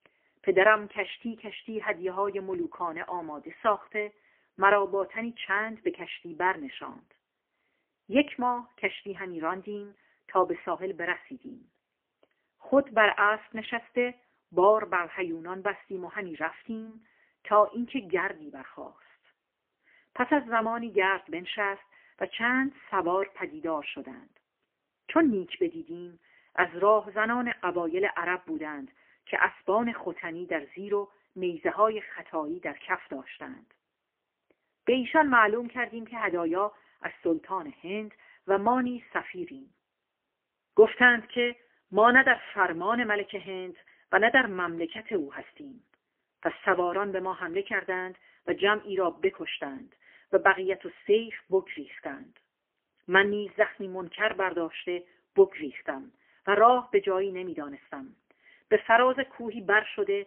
پدرم کشتی کشتی هدیه های ملوکان آماده ساخته مرا با تنی چند به کشتی برنشاند یک ماه کشتی همی راندیم تا به ساحل برسیدیم خود بر اسب نشسته بار بر حیونان بستیم و همی رفتیم تا اینکه گردی برخاست پس از زمانی گرد بنشست و چند سوار پدیدار شدند چون نیک بدیدیم از راه زنان قبایل عرب بودند که اسبان ختنی در زیر و نیزه های خطایی در کف داشتند به ایشان معلوم کردیم که هدایا از سلطان هند و مانی سفیریم گفتند که ما نه در فرمان ملک هند و نه در مملکت او هستیم پس سواران به ما حمله کردند و جمعی را بکشتند و بقیت و سیف بگریختند من نیز زخمی منکر برداشته بگریختم و راه به جایی نمیدانستم به فراز کوهی بر شده